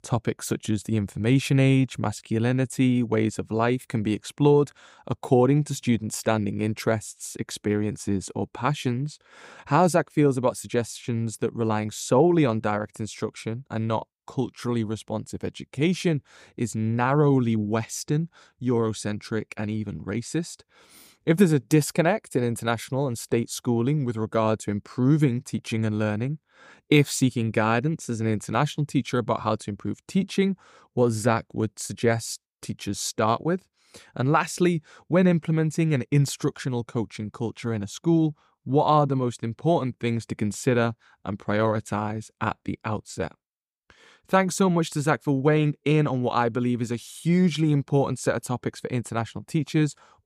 topics such as the information age, masculinity, ways of life can be explored according to students' standing interests, experiences, or passions. How Zach feels about suggestions that relying solely on direct instruction and not Culturally responsive education is narrowly Western, Eurocentric, and even racist? If there's a disconnect in international and state schooling with regard to improving teaching and learning? If seeking guidance as an international teacher about how to improve teaching, what Zach would suggest teachers start with? And lastly, when implementing an instructional coaching culture in a school, what are the most important things to consider and prioritize at the outset? thanks so much to zach for weighing in on what i believe is a hugely important set of topics for international teachers